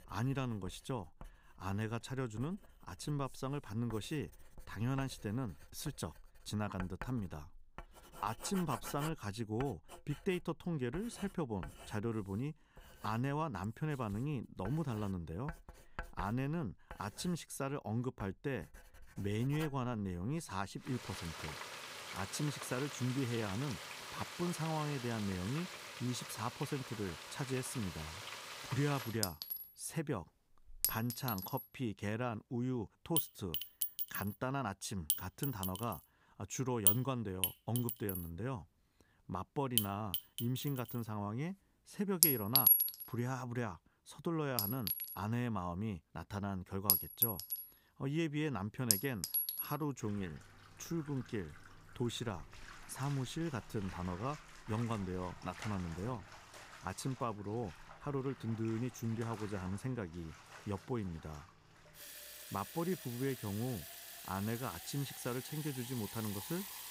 아니라는 것이죠. 아내가 차려주는 아침 밥상을 받는 것이 당연한 시대는 슬쩍 지나간 듯합니다. 아침 밥상을 가지고 빅데이터 통계를 살펴본 자료를 보니 아내와 남편의 반응이 너무 달랐는데요. 아내는 아침 식사를 언급할 때 메뉴에 관한 내용이 41%, 아침 식사를 준비해야 하는 바쁜 상황에 대한 내용이 24%를 차지했습니다. 부랴부랴 새벽 반찬, 커피, 계란, 우유, 토스트, 간단한 아침 같은 단어가 주로 연관되어 언급되었는데요. 맞벌이나 임신 같은 상황에 새벽에 일어나 부랴부랴 서둘러야 하는 아내의 마음이 나타난 결과겠죠. 이에 비해 남편에겐 하루 종일 출근길, 도시락, 사무실 같은 단어가 연관되어 나타났는데요. 아침밥으로 하루를 든든히 준비하고자 하는 생각이 엿보입니다. 맞벌이 부부의 경우 아내가 아침 식사를 챙겨주지 못하는 것을